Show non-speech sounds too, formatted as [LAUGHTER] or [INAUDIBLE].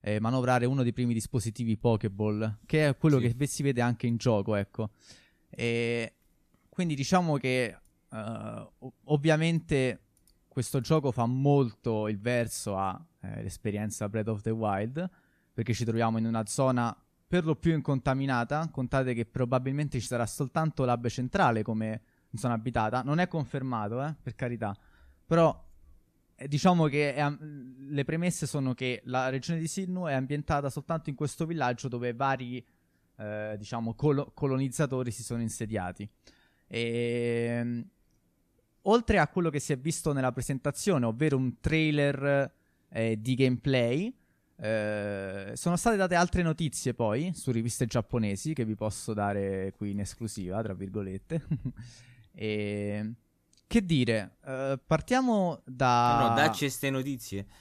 eh, manovrare uno dei primi dispositivi Pokéball che è quello sì. che si vede anche in gioco ecco e quindi diciamo che eh, ovviamente questo gioco fa molto il verso all'esperienza eh, Breath of the Wild perché ci troviamo in una zona per lo più incontaminata contate che probabilmente ci sarà soltanto l'ab Centrale come sono abitata, non è confermato eh, per carità, però diciamo che am- le premesse sono che la regione di Sinu è ambientata soltanto in questo villaggio dove vari eh, diciamo col- colonizzatori si sono insediati. E oltre a quello che si è visto nella presentazione, ovvero un trailer eh, di gameplay, eh, sono state date altre notizie poi su riviste giapponesi, che vi posso dare qui in esclusiva tra virgolette. [RIDE] E... Che dire eh, Partiamo da no, Dacci queste notizie